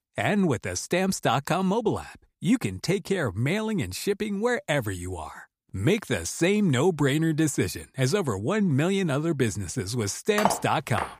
And with the Stamps.com mobile app, you can take care of mailing and shipping wherever you are. Make the same no brainer decision as over 1 million other businesses with Stamps.com.